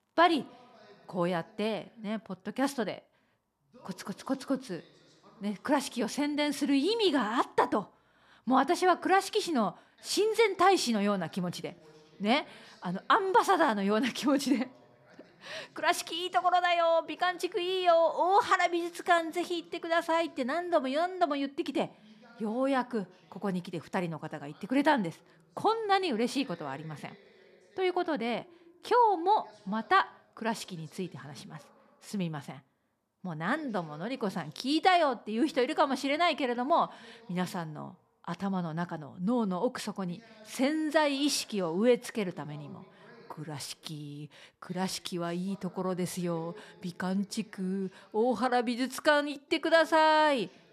ぱり、こうやって、ね、ポッドキャストで、コツコツコツコツ、ね、倉敷を宣伝する意味があったと。もう私は倉敷市の親善大使のような気持ちで、ね、あの、アンバサダーのような気持ちで、倉敷いいところだよ美観地区いいよ大原美術館ぜひ行ってくださいって何度も何度も言ってきてようやくここに来て2人の方が行ってくれたんですこんなに嬉しいことはありませんということで今日もまた倉敷について話しますすみませんもう何度ものりこさん聞いたよっていう人いるかもしれないけれども皆さんの頭の中の脳の奥底に潜在意識を植え付けるためにも倉敷、倉敷はいいところですよ。美観地区、大原美術館行ってください。